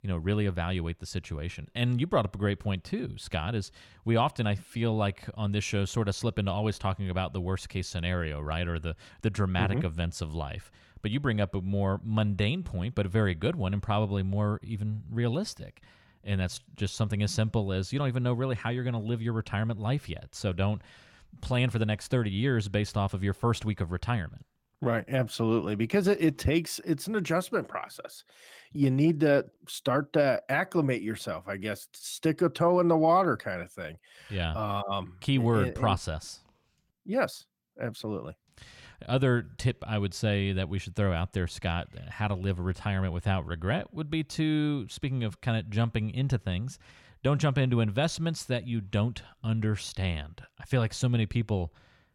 you know, really evaluate the situation. And you brought up a great point too, Scott, is we often, I feel like on this show, sort of slip into always talking about the worst case scenario, right? Or the, the dramatic mm-hmm. events of life. But you bring up a more mundane point, but a very good one and probably more even realistic. And that's just something as simple as you don't even know really how you're going to live your retirement life yet. So don't plan for the next 30 years based off of your first week of retirement. Right. Absolutely. Because it, it takes, it's an adjustment process. You need to start to acclimate yourself, I guess, stick a toe in the water kind of thing. Yeah. Um, Keyword process. And, yes. Absolutely. Other tip I would say that we should throw out there, Scott, how to live a retirement without regret would be to, speaking of kind of jumping into things, don't jump into investments that you don't understand. I feel like so many people.